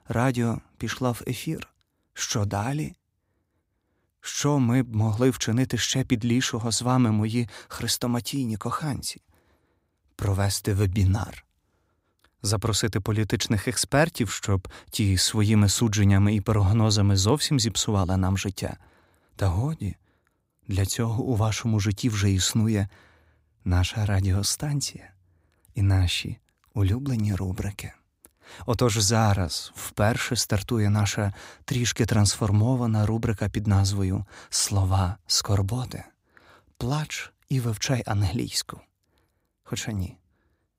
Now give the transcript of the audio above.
радіо пішла в ефір. Що далі? Що ми б могли вчинити ще підлішого з вами, мої хрестоматійні коханці? Провести вебінар, запросити політичних експертів, щоб ті своїми судженнями і прогнозами зовсім зіпсували нам життя. Та годі, для цього у вашому житті вже існує. Наша радіостанція і наші улюблені рубрики. Отож зараз вперше стартує наша трішки трансформована рубрика під назвою Слова скорботи Плач і вивчай англійську. Хоча ні,